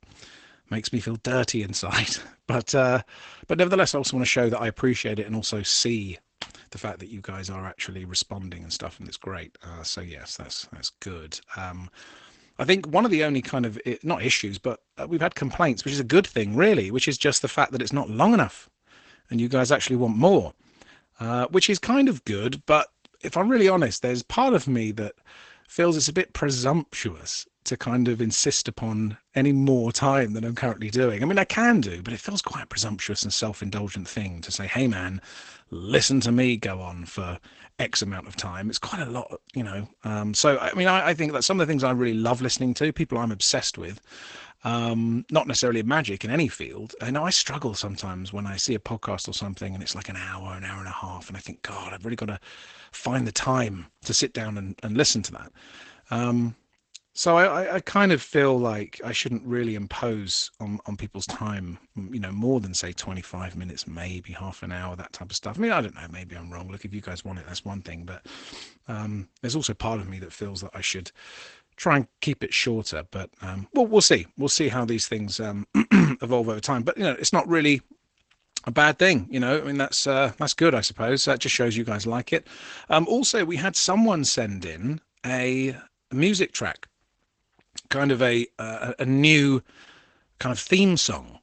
it makes me feel dirty inside but uh but nevertheless I also want to show that I appreciate it and also see the fact that you guys are actually responding and stuff and it's great uh, so yes that's that's good um i think one of the only kind of not issues but we've had complaints which is a good thing really which is just the fact that it's not long enough and you guys actually want more uh, which is kind of good but if i'm really honest there's part of me that feels it's a bit presumptuous to kind of insist upon any more time than i'm currently doing i mean i can do but it feels quite a presumptuous and self-indulgent thing to say hey man listen to me go on for x amount of time it's quite a lot you know um, so i mean I, I think that some of the things i really love listening to people i'm obsessed with um, not necessarily magic in any field and I, I struggle sometimes when i see a podcast or something and it's like an hour an hour and a half and i think god i've really got to find the time to sit down and, and listen to that um, so I, I kind of feel like I shouldn't really impose on, on people's time, you know, more than, say, 25 minutes, maybe half an hour, that type of stuff. I mean, I don't know. Maybe I'm wrong. Look, if you guys want it, that's one thing. But um, there's also part of me that feels that I should try and keep it shorter. But um, well, we'll see. We'll see how these things um, evolve over time. But, you know, it's not really a bad thing. You know, I mean, that's, uh, that's good, I suppose. That just shows you guys like it. Um, also, we had someone send in a music track. Kind of a uh, a new kind of theme song,